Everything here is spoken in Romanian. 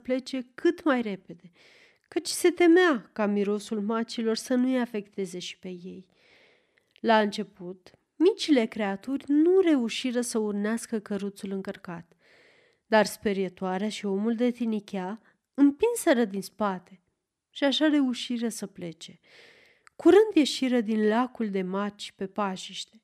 plece cât mai repede, căci se temea ca mirosul macilor să nu-i afecteze și pe ei. La început, micile creaturi nu reușiră să urnească căruțul încărcat dar sperietoarea și omul de tinichea ră din spate și așa reușiră să plece. Curând ieșiră din lacul de maci pe pașiște,